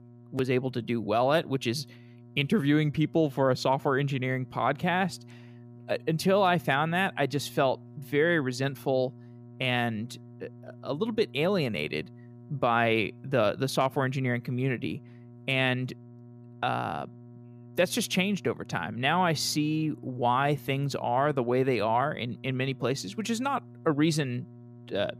was able to do well at, which is interviewing people for a software engineering podcast. Until I found that, I just felt very resentful. And a little bit alienated by the, the software engineering community. And uh, that's just changed over time. Now I see why things are the way they are in, in many places, which is not a reason uh,